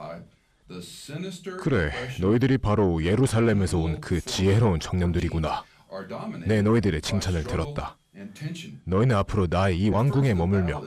그래 너희들이 바로 예루살렘에서 온그 지혜로운 청년들이구나. 내 너희들의 칭찬을 들었다. 너희는 앞으로 나의 이 왕궁에 머물며